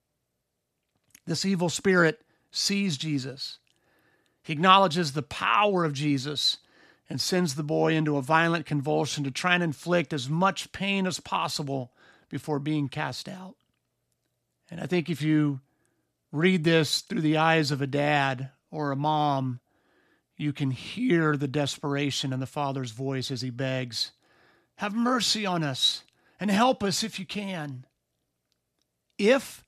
This evil spirit Sees Jesus. He acknowledges the power of Jesus and sends the boy into a violent convulsion to try and inflict as much pain as possible before being cast out. And I think if you read this through the eyes of a dad or a mom, you can hear the desperation in the father's voice as he begs, Have mercy on us and help us if you can. If